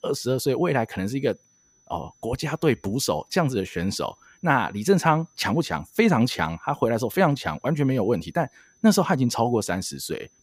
二十二岁未来可能是一个哦国家队捕手这样子的选手。那李正昌强不强？非常强，他回来的时候非常强，完全没有问题。但那时候他已经超过三十岁